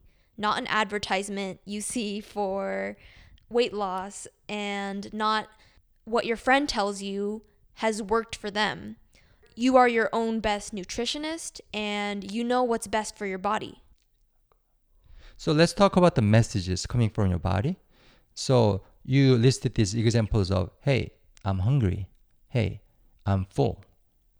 not an advertisement you see for weight loss and not what your friend tells you has worked for them. You are your own best nutritionist and you know what's best for your body. So let's talk about the messages coming from your body. So you listed these examples of hey, I'm hungry. Hey, I'm full.